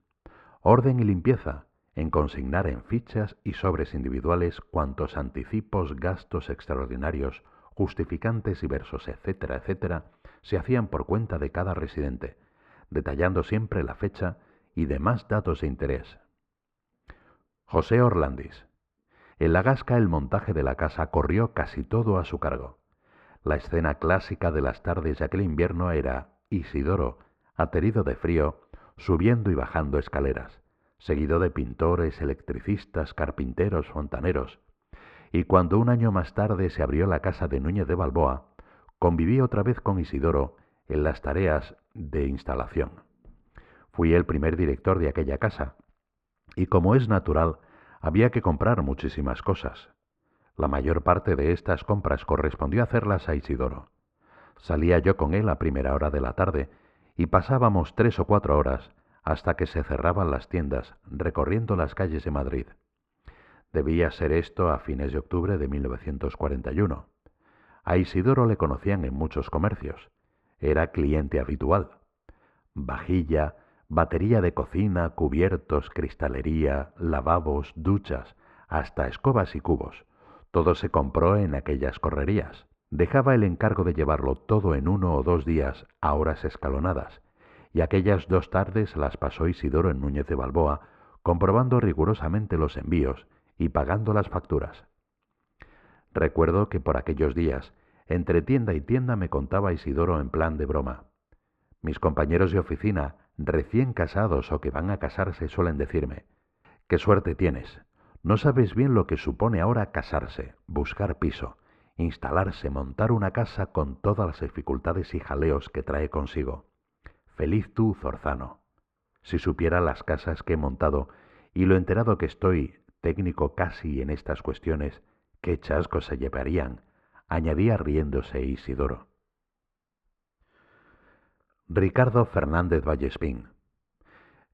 orden y limpieza en consignar en fichas y sobres individuales cuantos anticipos, gastos extraordinarios, justificantes y versos, etcétera, etcétera, se hacían por cuenta de cada residente, detallando siempre la fecha y demás datos de interés. José Orlandis. En La Gasca, el montaje de la casa corrió casi todo a su cargo. La escena clásica de las tardes de aquel invierno era Isidoro, aterido de frío, subiendo y bajando escaleras, seguido de pintores, electricistas, carpinteros, fontaneros. Y cuando un año más tarde se abrió la casa de Núñez de Balboa, conviví otra vez con Isidoro en las tareas de instalación. Fui el primer director de aquella casa, y como es natural, había que comprar muchísimas cosas la mayor parte de estas compras correspondió a hacerlas a Isidoro salía yo con él a primera hora de la tarde y pasábamos tres o cuatro horas hasta que se cerraban las tiendas recorriendo las calles de Madrid debía ser esto a fines de octubre de 1941 a Isidoro le conocían en muchos comercios era cliente habitual vajilla Batería de cocina, cubiertos, cristalería, lavabos, duchas, hasta escobas y cubos. Todo se compró en aquellas correrías. Dejaba el encargo de llevarlo todo en uno o dos días, a horas escalonadas, y aquellas dos tardes las pasó Isidoro en Núñez de Balboa, comprobando rigurosamente los envíos y pagando las facturas. Recuerdo que por aquellos días, entre tienda y tienda, me contaba Isidoro en plan de broma: mis compañeros de oficina, Recién casados o que van a casarse suelen decirme, qué suerte tienes, no sabes bien lo que supone ahora casarse, buscar piso, instalarse, montar una casa con todas las dificultades y jaleos que trae consigo. Feliz tú, zorzano. Si supiera las casas que he montado y lo enterado que estoy, técnico casi en estas cuestiones, qué chascos se llevarían, añadía riéndose Isidoro. Ricardo Fernández Vallespín.